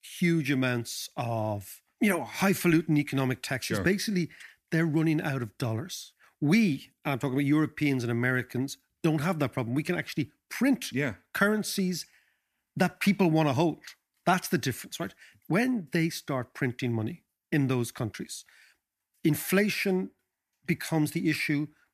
huge amounts of you know highfalutin economic taxes. Sure. basically they're running out of dollars we and i'm talking about europeans and americans don't have that problem we can actually print yeah. currencies that people want to hold that's the difference right when they start printing money in those countries inflation becomes the issue